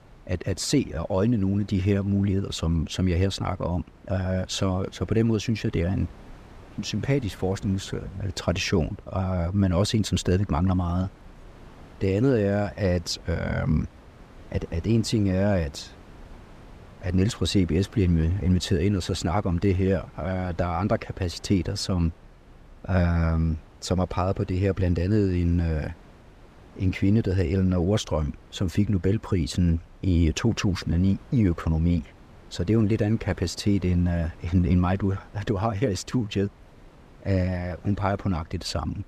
at, at se og øjne nogle af de her muligheder, som, som jeg her snakker om. Uh, så, så på den måde synes jeg, at det er en, en sympatisk forskningstradition, uh, men også en, som stadig mangler meget. Det andet er, at, uh, at, at en ting er, at, at Niels fra CBS bliver inviteret ind og så snakker om det her. Uh, der er andre kapaciteter, som, uh, som har peget på det her, blandt andet en, uh, en kvinde, der hedder Ellen Orstrøm, som fik Nobelprisen i 2009 i økonomi. Så det er jo en lidt anden kapacitet end, uh, end, end mig, du, du har her i studiet. Uh, hun peger på nøjagtigt det samme.